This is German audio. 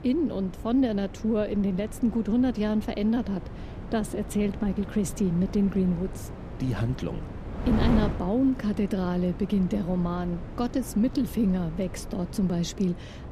in und von der Natur in den letzten gut hundert Jahren verändert hat, das erzählt Michael Christie mit den Greenwoods. Die Handlung in einer Baumkathedrale beginnt der Roman. Gottes Mittelfinger wächst dort zum Beispiel.